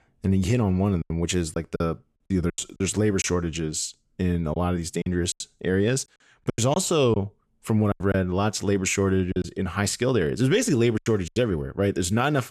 and then you hit on one of them, which is like the, the there's, there's labor shortages in a lot of these dangerous areas, but there's also from what I've read, lots of labor shortages in high skilled areas. There's basically labor shortages everywhere, right? There's not enough